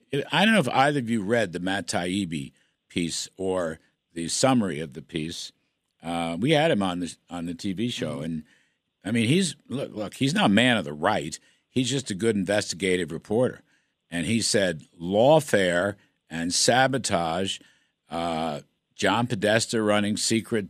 I don't know if either of you read the Matt Taibbi piece or the summary of the piece. Uh, we had him on, this, on the TV show. Mm-hmm. And I mean, he's, look, look he's not a man of the right. He's just a good investigative reporter. And he said lawfare and sabotage, uh, John Podesta running secret